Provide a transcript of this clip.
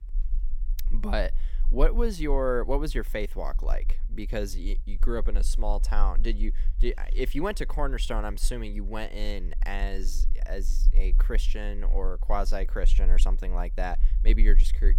But what was your what was your faith walk like? Because you, you grew up in a small town. Did you did, if you went to Cornerstone? I'm assuming you went in as as a Christian or quasi Christian or something like that. Maybe you're just